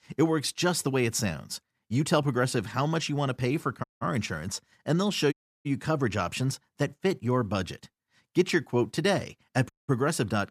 It works just the way it sounds. You tell Progressive how much you want to pay for car insurance, and they'll show you coverage options that fit your budget. Get your quote today at